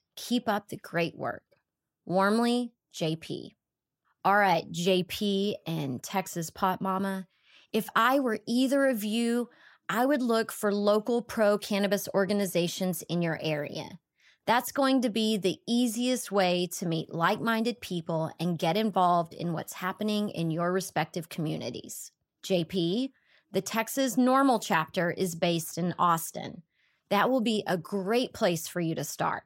Keep up the great work. Warmly, JP. All right, JP and Texas Pot Mama, if I were either of you, I would look for local pro cannabis organizations in your area. That's going to be the easiest way to meet like minded people and get involved in what's happening in your respective communities. JP, the Texas Normal Chapter is based in Austin that will be a great place for you to start